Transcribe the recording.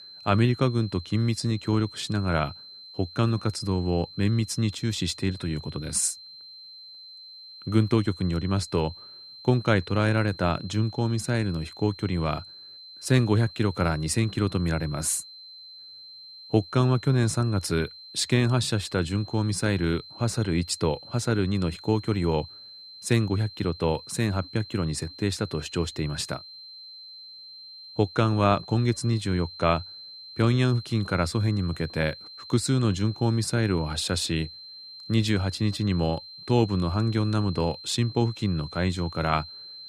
、アメリカ軍と緊密に協力しながら、北韓の活動を綿密に注視しているということです。軍当局によりますと、今回捕らえられた巡航ミサイルの飛行距離は、1500キロから2000キロとみられます。北韓は去年3月、試験発射した巡航ミサイルファサル1とファサル2の飛行距離を1500キロと1800キロに設定したと主張していました北韓は今月24日、平壌付近から疎辺に向けて複数の巡航ミサイルを発射し28日にも東部のハンギョンナムド・シンポ付近の海上から